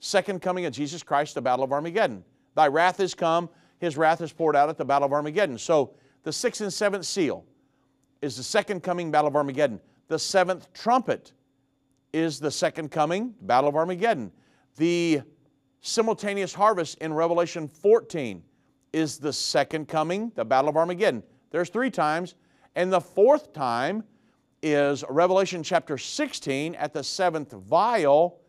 second coming of Jesus Christ, the Battle of Armageddon. Thy wrath is come, his wrath is poured out at the Battle of Armageddon. So the sixth and seventh seal is the second coming battle of Armageddon. The seventh trumpet is the second coming battle of Armageddon. The Simultaneous harvest in Revelation 14 is the second coming, the Battle of Armageddon. There's three times. And the fourth time is Revelation chapter 16 at the seventh vial.